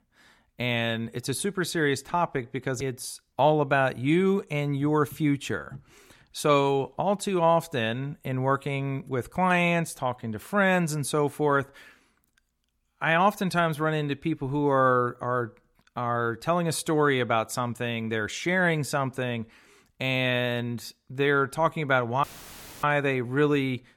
And it's a super serious topic because it's all about you and your future. So, all too often in working with clients, talking to friends, and so forth, I oftentimes run into people who are are are telling a story about something they're sharing something and they're talking about why they really